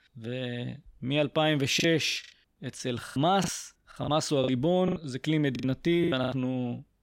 ומ-2006 אצל חמאס, חמאס הוא הריבון, זה כלי מדינתי, ואנחנו